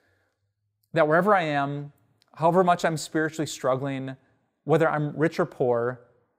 that wherever I am, however much i'm spiritually struggling whether i'm rich or poor